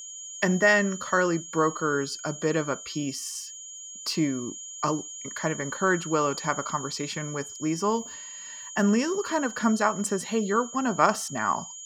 And then Carly brokers a bit of a piece to uh, kind of encourage Willow to have a conversation with Leasel. And Liesl kind of comes out and says, "Hey, you're one of us now,